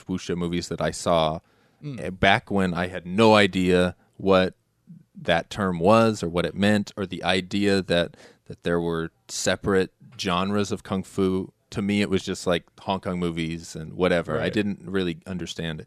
Wuxia movies that I saw mm. back when I had no idea what that term was or what it meant or the idea that, that there were separate genres of kung fu to me it was just like hong kong movies and whatever right. i didn't really understand